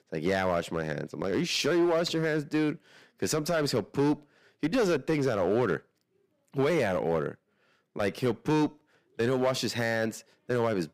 it's like yeah i wash my hands i'm like are you sure you washed your hands dude because sometimes he'll poop he does things out of order way out of order like he'll poop then he'll wash his hands then he'll wipe his